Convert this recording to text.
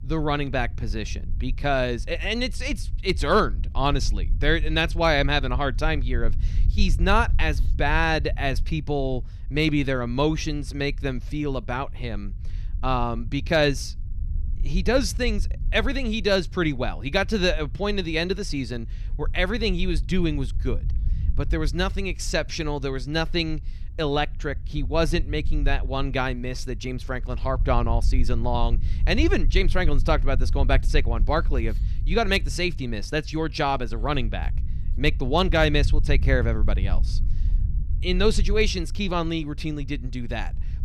the running back position because and it's, it's, it's earned, honestly. There, and that's why I'm having a hard time here of he's not as bad as people, maybe their emotions make them feel about him um, because he does things everything he does pretty well. He got to the point at the end of the season where everything he was doing was good but there was nothing exceptional there was nothing electric he wasn't making that one guy miss that James Franklin harped on all season long and even James Franklin's talked about this going back to Saquon Barkley of you got to make the safety miss that's your job as a running back make the one guy miss we'll take care of everybody else in those situations Kevon Lee routinely didn't do that